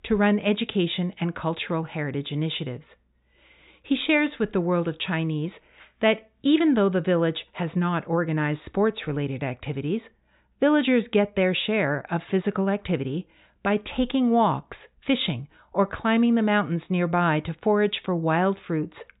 to run education and cultural heritage initiatives. He shares with the world of Chinese that even though the village has not organized sports related activities, villagers get their share of physical activity. By taking walks, fishing, or climbing the mountains nearby to forage for wild fruits,